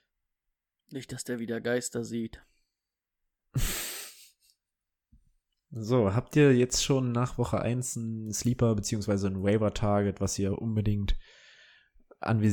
Nicht, dass der wieder Geister sieht. So, habt ihr jetzt schon nach Woche 1 einen Sleeper beziehungsweise ein waver Target, was ihr unbedingt